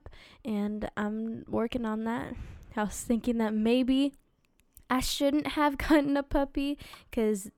and I'm working on that. I was thinking that maybe I shouldn't have gotten a puppy because